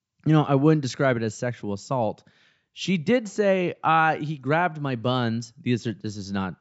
you know, I wouldn't describe it as sexual assault, she did say, uh, he grabbed my buns. These are, this is not